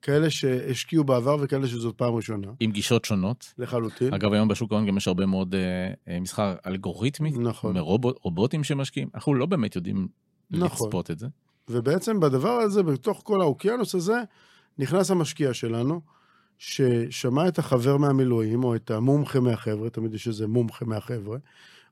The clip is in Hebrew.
שהשקיעו בעבר וכאלה שזאת פעם ראשונה. עם גישות שונות. לחלוטין. אגב, היום בשוק ההון גם יש הרבה מאוד uh, uh, מסחר אלגוריתמי, נכון, מרובוטים רוב, שמשקיעים. אנחנו לא באמת יודעים נכון. לצפות את זה. ובעצם בדבר הזה, בתוך כל האוקיינוס הזה, נכנס המשקיע שלנו, ששמע את החבר מהמילואים, או את המומחה מהחבר'ה, תמיד יש איזה מומחה